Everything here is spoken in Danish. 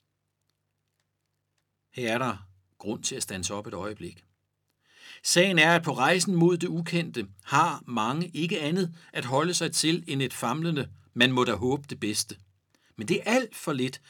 Her er der grund til at stande sig op et øjeblik. Sagen er, at på rejsen mod det ukendte har mange ikke andet at holde sig til end et famlende, man må da håbe det bedste. Men det er alt for lidt,